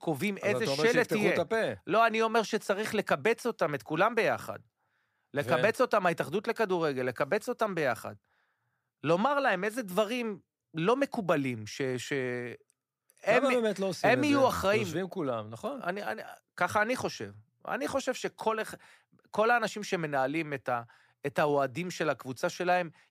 איזה שלט יהיה. אז אתה אומר שיפתחו תהיה. את הפה. לא, אני אומר שצריך לקבץ אותם, את כולם ביחד. לקבץ ו... אותם, ההתאחדות לכדורגל, לקבץ אותם ביחד. לומר להם איזה דברים לא מקובלים, שהם יהיו ש... אחראים. למה הם, באמת לא עושים הם את זה? איזה... יושבים כולם, נכון? אני, אני, ככה אני חושב. אני חושב שכל האנשים שמנהלים את האוהדים של הקבוצה שלהם,